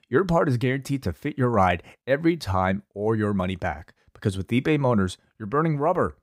your part is guaranteed to fit your ride every time, or your money back. Because with eBay Motors, you're burning rubber,